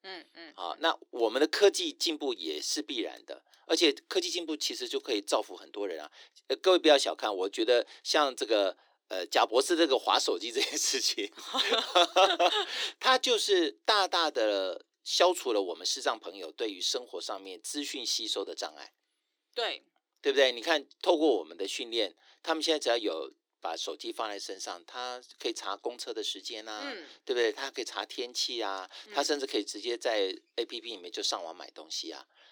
。嗯嗯，好，那我们的科技进步也是必然的，而且科技进步其实就可以造福很多人啊。呃，各位不要小看，我觉得像这个呃，贾博士这个划手机这件事情，他就是大大的消除了我们视障朋友对于生活上面资讯吸收的障碍，对对不对？你看，透过我们的训练，他们现在只要有把手机放在身上，他可以查公车的时间啊，嗯、对不对？他可以查天气啊，他甚至可以直接在 APP 里面就上网买东西啊